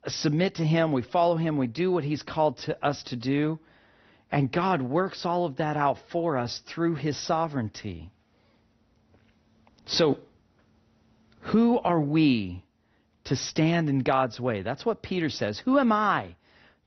submit to him we follow him we do what he's called to us to do and God works all of that out for us through his sovereignty. So, who are we to stand in God's way? That's what Peter says. Who am I